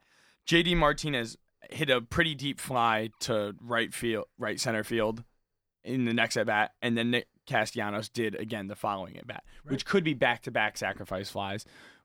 j.d martinez hit a pretty deep fly to right field right center field in the next at bat and then nick castellanos did again the following at bat right. which could be back to back sacrifice flies